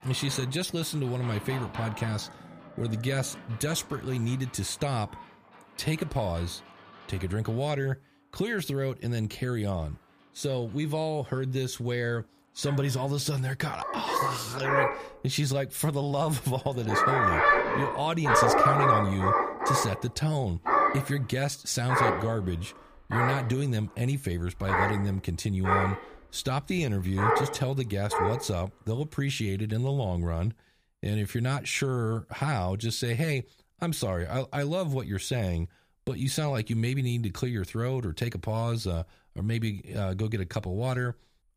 and she said just listen to one of my favorite podcasts where the guests desperately needed to stop take a pause take a drink of water clears throat and then carry on so we've all heard this where Somebody's all of a sudden, they're kind of, oh, right. And she's like, For the love of all that is holy, your audience is counting on you to set the tone. If your guest sounds like garbage, you're not doing them any favors by letting them continue on. Stop the interview, just tell the guest what's up. They'll appreciate it in the long run. And if you're not sure how, just say, Hey, I'm sorry, I, I love what you're saying, but you sound like you maybe need to clear your throat or take a pause uh, or maybe uh, go get a cup of water